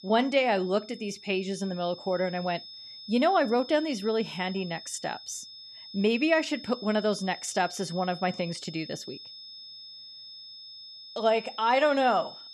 one day I looked at these pages in the middle of the quarter and I went, you know, I wrote down these really handy next steps. Maybe I should put one of those next steps as one of my things to do this week. Like I don't know,